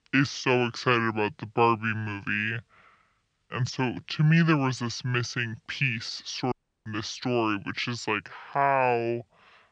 is so excited about the Barbie movie. And so, to me, there was this missing piece sort in this story, which is like, how